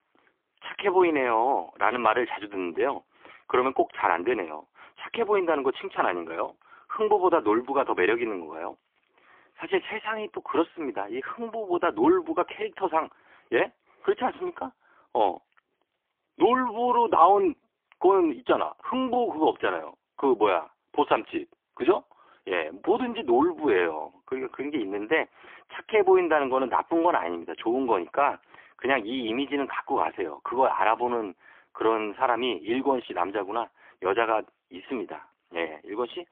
착해 보이네요라는 말을 자주 듣는데요. 그러면 꼭잘안 되네요. 착해 보인다는 거 칭찬 아닌가요? 흥부보다 놀부가 더 매력 있는 건가요? 사실 세상이 또 그렇습니다. 이 흥부보다 놀부가 캐릭터상 예? 그렇지 않습니까? 어. 놀부로 나온 그거는 있잖아. 흥부, 그거 없잖아요. 그, 뭐야. 보쌈집. 그죠? 예. 뭐든지 놀부예요. 그러니까 그런 게 있는데, 착해 보인다는 거는 나쁜 건 아닙니다. 좋은 거니까, 그냥 이 이미지는 갖고 가세요. 그걸 알아보는 그런 사람이, 일권 씨 남자구나, 여자가 있습니다. 예. 일권 씨?